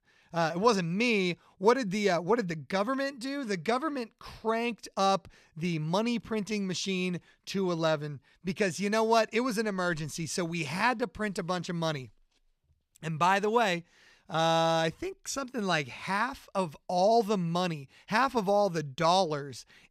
Uh, it wasn't me. What did the uh, What did the government do? The government cranked up the money printing machine to 11 because you know what? It was an emergency, so we had to print a bunch of money. And by the way. Uh, I think something like half of all the money, half of all the dollars